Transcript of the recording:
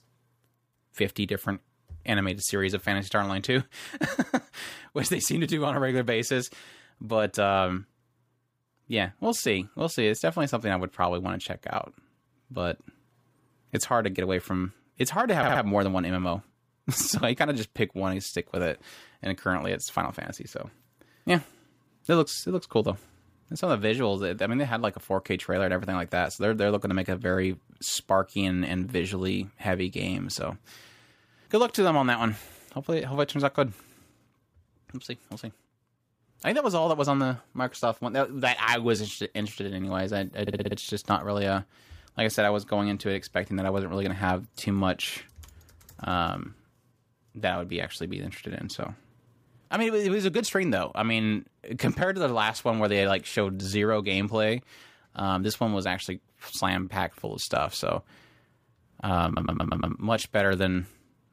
fifty different animated series of Fantasy Star Online two, which they seem to do on a regular basis. But um, yeah, we'll see. We'll see. It's definitely something I would probably want to check out. But it's hard to get away from. It's hard to have more than one MMO. So I kind of just pick one and you stick with it. And currently it's final fantasy. So yeah, it looks, it looks cool though. And some of the visuals, I mean, they had like a 4k trailer and everything like that. So they're, they're looking to make a very sparky and, and visually heavy game. So good luck to them on that one. Hopefully, hopefully it turns out good. We'll see. We'll see. I think that was all that was on the Microsoft one that, that I was interested, interested in. Anyways, I, it's just not really a, like I said, I was going into it expecting that I wasn't really going to have too much, um, that I would be actually be interested in. So, I mean, it was a good stream though. I mean, compared to the last one where they like showed zero gameplay, um, this one was actually slam packed full of stuff. So, um, much better than